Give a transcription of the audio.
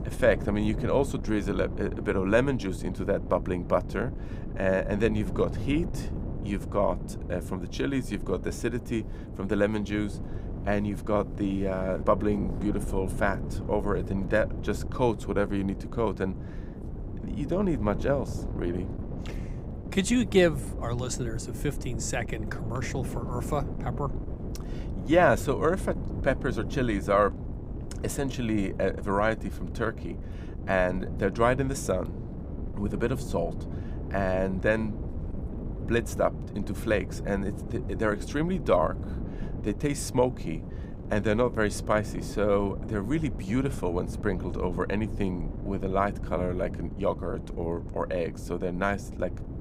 effect i mean you can also drizzle a, a bit of lemon juice into that bubbling butter uh, and then you've got heat you've got uh, from the chilies you've got the acidity from the lemon juice and you've got the uh, bubbling, beautiful fat over it, and that just coats whatever you need to coat. And you don't need much else, really. Could you give our listeners a 15 second commercial for Urfa pepper? Yeah. So, Urfa peppers or chilies are essentially a variety from Turkey, and they're dried in the sun with a bit of salt and then blitzed up into flakes. And it's, they're extremely dark. They taste smoky, and they're not very spicy, so they're really beautiful when sprinkled over anything with a light color, like a yogurt or, or eggs. So they're nice, like